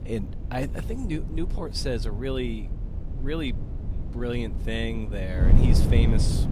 and I, I think New, Newport says a really really brilliant thing there and he's famous